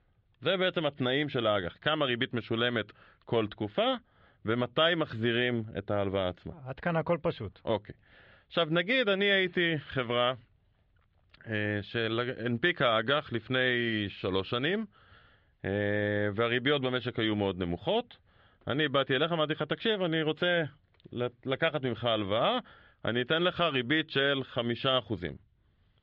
זה בעצם התנאים של האג"ח, כמה ריבית משולמת כל תקופה, ומתי מחזירים את ההלוואה עצמה. עד כאן הכל פשוט. אוקיי. עכשיו נגיד, אני הייתי חברה אה, שהנפיקה אג"ח לפני שלוש שנים אה, והריביות במשק היו מאוד נמוכות, אני באתי אליך, אמרתי לך, תקשיב, אני רוצה לקחת ממך הלוואה, אני אתן לך ריבית של חמישה אחוזים.